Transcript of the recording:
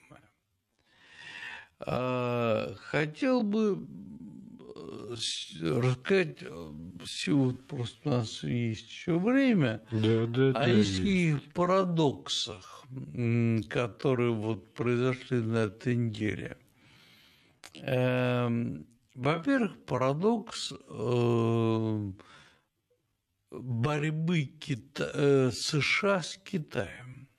Хотел бы рассказать, сегодня вот просто у нас есть еще время, да, да, о нескольких да. парадоксах, которые вот произошли на этой неделе. Во-первых, парадокс борьбы США с Китаем.